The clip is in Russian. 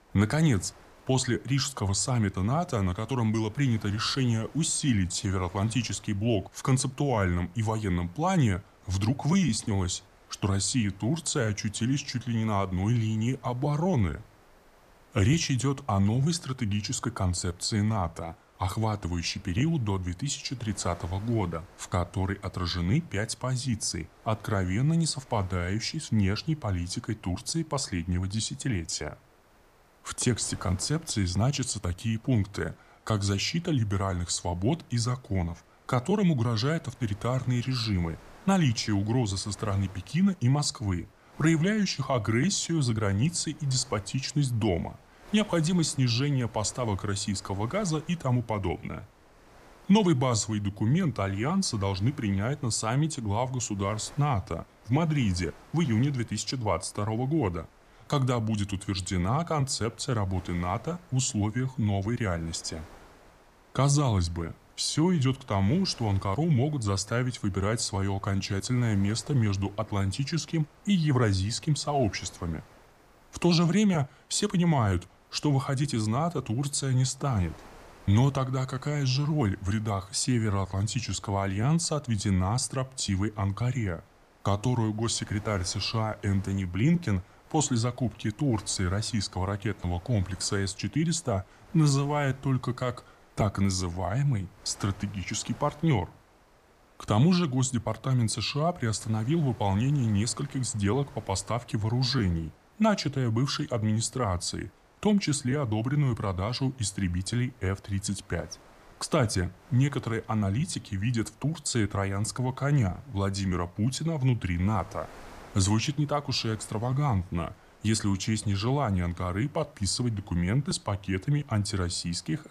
Наконец, после рижского саммита НАТО, на котором было принято решение усилить Североатлантический блок в концептуальном и военном плане, вдруг выяснилось, что Россия и Турция очутились чуть ли не на одной линии обороны. Речь идет о новой стратегической концепции НАТО, охватывающей период до 2030 года, в которой отражены пять позиций, откровенно не совпадающие с внешней политикой Турции последнего десятилетия. В тексте концепции значатся такие пункты, как защита либеральных свобод и законов, которым угрожают авторитарные режимы, наличие угрозы со стороны Пекина и Москвы, проявляющих агрессию за границей и деспотичность дома, необходимость снижения поставок российского газа и тому подобное. Новый базовый документ Альянса должны принять на саммите глав государств НАТО в Мадриде в июне 2022 года, когда будет утверждена концепция работы НАТО в условиях новой реальности. Казалось бы, все идет к тому, что Анкару могут заставить выбирать свое окончательное место между Атлантическим и Евразийским сообществами. В то же время все понимают, что выходить из НАТО Турция не станет. Но тогда какая же роль в рядах Североатлантического альянса отведена строптивой Анкаре, которую госсекретарь США Энтони Блинкен после закупки Турции российского ракетного комплекса С-400 называет только как так называемый стратегический партнер. К тому же Госдепартамент США приостановил выполнение нескольких сделок по поставке вооружений, начатой бывшей администрацией, в том числе одобренную продажу истребителей F-35. Кстати, некоторые аналитики видят в Турции троянского коня Владимира Путина внутри НАТО. Звучит не так уж и экстравагантно если учесть нежелание Анкары подписывать документы с пакетами антироссийских